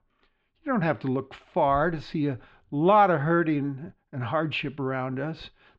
You don't have to look far to see a lot of hurting. And hardship around us.